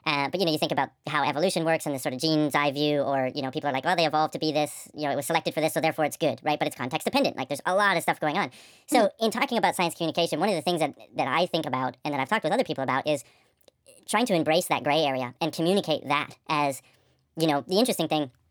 uh but you know you think about how evolution works and this sort of genes eye view or you know people are like well they evolved to be this you know it was selected for this so therefore it's good right but it's context dependent like there's a lot of stuff going on so mm-hmm. in talking about science communication one of the things that that I think about and that I've talked with other people about is trying to embrace that gray area and communicate that as you know the interesting thing